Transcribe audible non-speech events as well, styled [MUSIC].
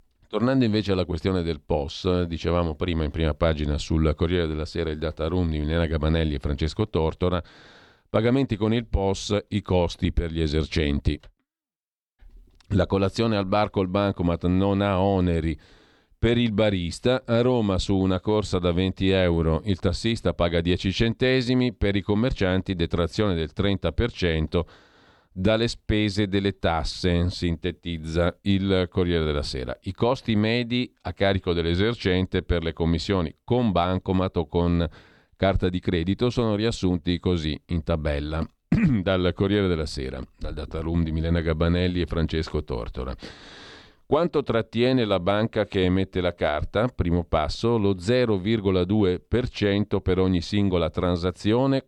Tornando invece alla questione del POS. Dicevamo prima in prima pagina sul Corriere della Sera il data room di Milena Gabanelli e Francesco Tortora. Pagamenti con il POS, i costi per gli esercenti. La colazione al bar col bancomat non ha oneri per il barista. A Roma su una corsa da 20 euro il tassista paga 10 centesimi per i commercianti, detrazione del 30%. Dalle spese delle tasse, sintetizza il Corriere della Sera. I costi medi a carico dell'esercente per le commissioni con bancomat o con carta di credito sono riassunti così in tabella [COUGHS] dal Corriere della Sera, dal datalum di Milena Gabanelli e Francesco Tortora. Quanto trattiene la banca che emette la carta? Primo passo, lo 0,2% per ogni singola transazione